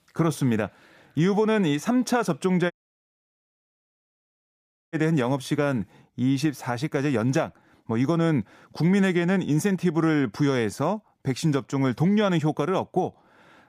그렇습니다 이후보는 이 (3차) 접종자에 대한 영업시간 (24시까지) 연장 뭐 이거는 국민에게는 인센티브를 부여해서 백신 접종을 독려하는 효과를 얻고